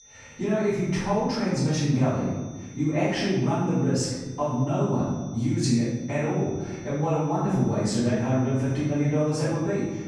You know, if you toll Transmission Gully, you actually run the risk of no one using it at all. And what a wonderful waste of $850 million that would be.